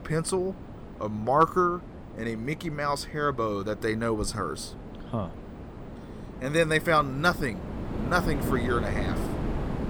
pencil a marker and a mickey mouse hair bow that they know was hers. huh. and then they found nothing nothing for a year and a half